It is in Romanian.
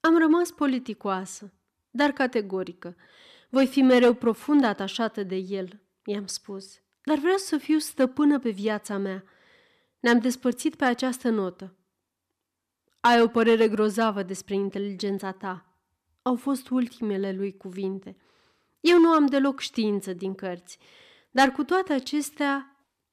Am rămas politicoasă, dar categorică. Voi fi mereu profund atașată de el, i-am spus, dar vreau să fiu stăpână pe viața mea. Ne-am despărțit pe această notă. Ai o părere grozavă despre inteligența ta. Au fost ultimele lui cuvinte. Eu nu am deloc știință din cărți, dar cu toate acestea